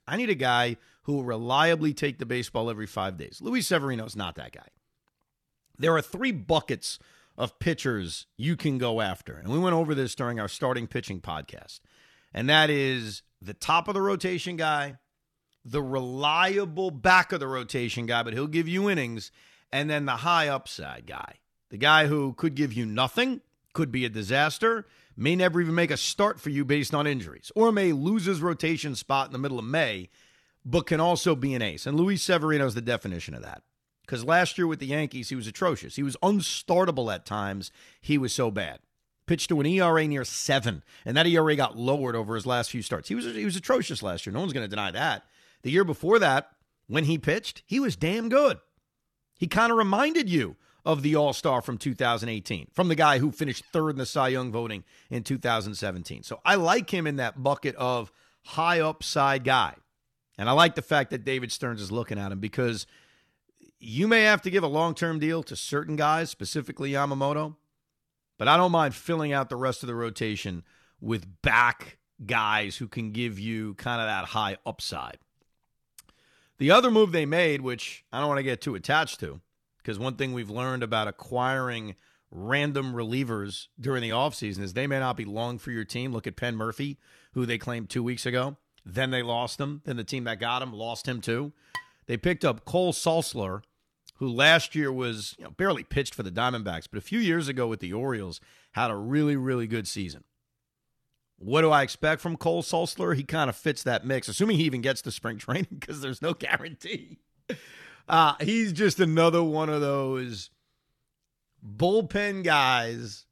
i need a guy who will reliably take the baseball every five days luis severino is not that guy there are three buckets of pitchers you can go after. And we went over this during our starting pitching podcast. And that is the top of the rotation guy, the reliable back of the rotation guy, but he'll give you innings. And then the high upside guy, the guy who could give you nothing, could be a disaster, may never even make a start for you based on injuries, or may lose his rotation spot in the middle of May, but can also be an ace. And Luis Severino is the definition of that. Because last year with the Yankees, he was atrocious. He was unstartable at times. He was so bad, pitched to an ERA near seven, and that ERA got lowered over his last few starts. He was he was atrocious last year. No one's going to deny that. The year before that, when he pitched, he was damn good. He kind of reminded you of the All Star from two thousand eighteen, from the guy who finished third in the Cy Young voting in two thousand seventeen. So I like him in that bucket of high upside guy, and I like the fact that David Stearns is looking at him because. You may have to give a long-term deal to certain guys, specifically Yamamoto, but I don't mind filling out the rest of the rotation with back guys who can give you kind of that high upside. The other move they made, which I don't want to get too attached to, cuz one thing we've learned about acquiring random relievers during the offseason is they may not be long for your team. Look at Penn Murphy who they claimed 2 weeks ago, then they lost him, then the team that got him lost him too. They picked up Cole Salsler, who last year was you know, barely pitched for the Diamondbacks, but a few years ago with the Orioles had a really, really good season. What do I expect from Cole Salsler? He kind of fits that mix, assuming he even gets the spring training because there's no guarantee. Uh, he's just another one of those bullpen guys